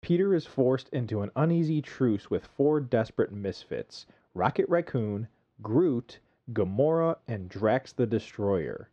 Peter is forced into an uneasy truce with four desperate misfits: Rocket Raccoon, Groot, Gamora, and Drax the Destroyer.